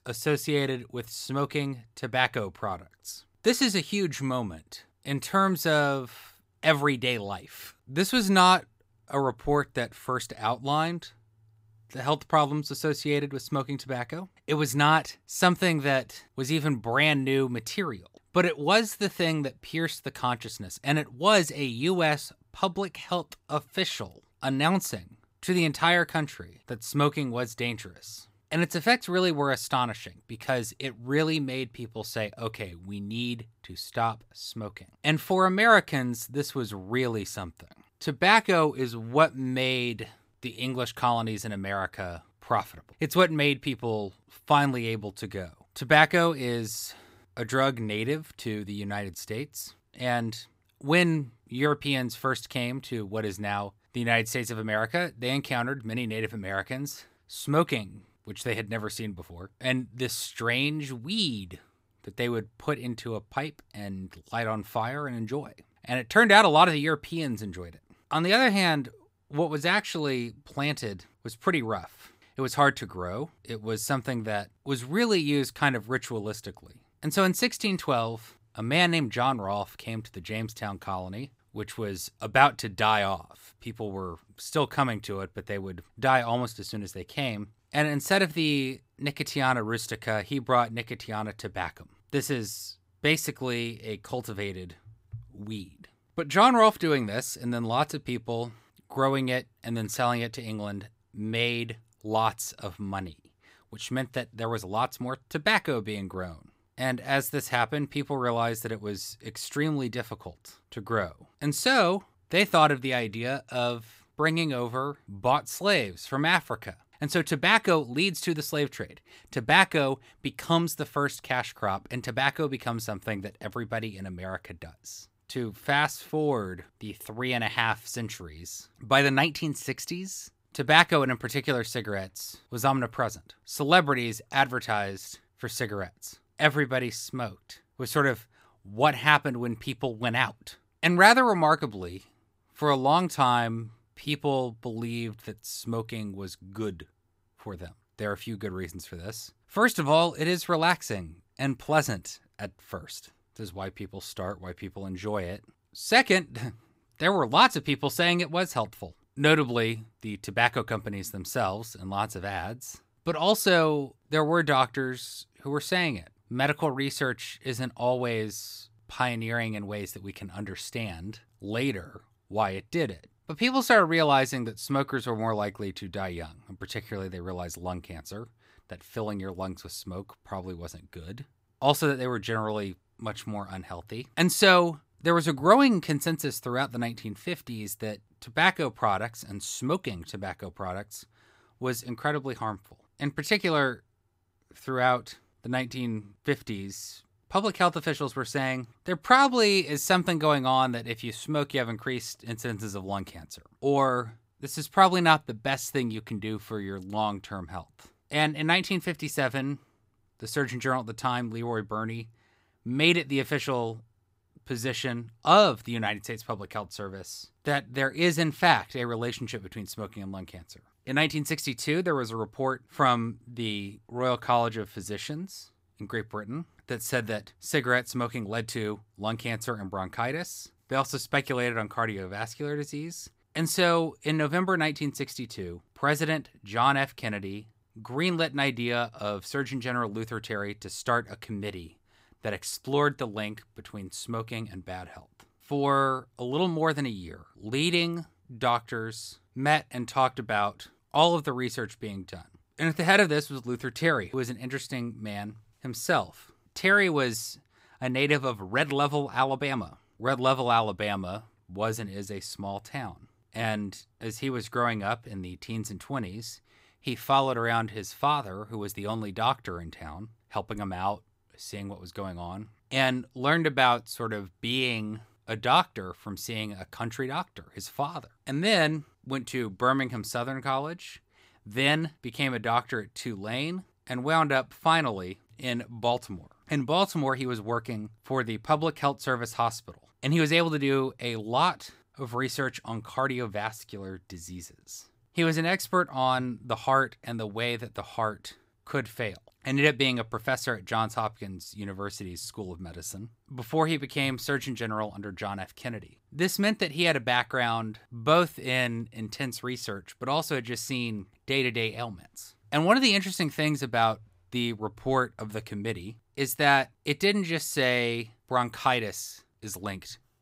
associated with smoking tobacco products. This is a huge moment in terms of everyday life. This was not a report that first outlined the health problems associated with smoking tobacco, it was not something that was even brand new material. But it was the thing that pierced the consciousness. And it was a US public health official announcing to the entire country that smoking was dangerous. And its effects really were astonishing because it really made people say, okay, we need to stop smoking. And for Americans, this was really something. Tobacco is what made the English colonies in America profitable, it's what made people finally able to go. Tobacco is. A drug native to the United States. And when Europeans first came to what is now the United States of America, they encountered many Native Americans smoking, which they had never seen before, and this strange weed that they would put into a pipe and light on fire and enjoy. And it turned out a lot of the Europeans enjoyed it. On the other hand, what was actually planted was pretty rough, it was hard to grow, it was something that was really used kind of ritualistically. And so in 1612, a man named John Rolfe came to the Jamestown colony, which was about to die off. People were still coming to it, but they would die almost as soon as they came. And instead of the Nicotiana rustica, he brought Nicotiana tobacco. This is basically a cultivated weed. But John Rolfe doing this, and then lots of people growing it and then selling it to England, made lots of money, which meant that there was lots more tobacco being grown. And as this happened, people realized that it was extremely difficult to grow. And so they thought of the idea of bringing over bought slaves from Africa. And so tobacco leads to the slave trade. Tobacco becomes the first cash crop, and tobacco becomes something that everybody in America does. To fast forward the three and a half centuries, by the 1960s, tobacco, and in particular cigarettes, was omnipresent. Celebrities advertised for cigarettes. Everybody smoked was sort of what happened when people went out. And rather remarkably, for a long time, people believed that smoking was good for them. There are a few good reasons for this. First of all, it is relaxing and pleasant at first. This is why people start, why people enjoy it. Second, there were lots of people saying it was helpful, notably the tobacco companies themselves and lots of ads. But also, there were doctors who were saying it. Medical research isn't always pioneering in ways that we can understand later why it did it. But people started realizing that smokers were more likely to die young, and particularly they realized lung cancer, that filling your lungs with smoke probably wasn't good. Also, that they were generally much more unhealthy. And so there was a growing consensus throughout the 1950s that tobacco products and smoking tobacco products was incredibly harmful, in particular, throughout. The 1950s, public health officials were saying, there probably is something going on that if you smoke, you have increased incidences of lung cancer, or this is probably not the best thing you can do for your long term health. And in 1957, the Surgeon General at the time, Leroy Burney, made it the official position of the United States Public Health Service that there is, in fact, a relationship between smoking and lung cancer. In 1962, there was a report from the Royal College of Physicians in Great Britain that said that cigarette smoking led to lung cancer and bronchitis. They also speculated on cardiovascular disease. And so, in November 1962, President John F. Kennedy greenlit an idea of Surgeon General Luther Terry to start a committee that explored the link between smoking and bad health. For a little more than a year, leading doctors met and talked about. All of the research being done. And at the head of this was Luther Terry, who was an interesting man himself. Terry was a native of Red Level, Alabama. Red Level, Alabama was and is a small town. And as he was growing up in the teens and 20s, he followed around his father, who was the only doctor in town, helping him out, seeing what was going on, and learned about sort of being. A doctor from seeing a country doctor, his father, and then went to Birmingham Southern College, then became a doctor at Tulane, and wound up finally in Baltimore. In Baltimore, he was working for the Public Health Service Hospital, and he was able to do a lot of research on cardiovascular diseases. He was an expert on the heart and the way that the heart. Could fail. Ended up being a professor at Johns Hopkins University's School of Medicine before he became Surgeon General under John F. Kennedy. This meant that he had a background both in intense research, but also had just seen day-to-day ailments. And one of the interesting things about the report of the committee is that it didn't just say bronchitis is linked